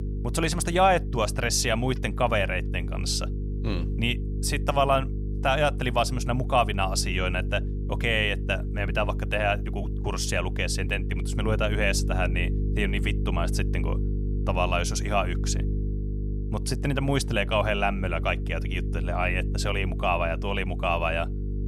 mutta se oli semmoista jaettua stressiä muiden kavereiden kanssa. Mm. Niin sitten tavallaan tämä ajatteli vaan semmoisena mukavina asioina, että okei, että meidän pitää vaikka tehdä joku kurssia ja lukea sen tentti, mutta jos me luetaan yhdessä tähän, niin se ei ole niin vittumaista sitten, kun tavallaan jos olisi ihan yksin mutta sitten niitä muistelee kauhean lämmöllä kaikkia jotakin juttuja, Ai, että se oli mukava ja tuo oli mukava ja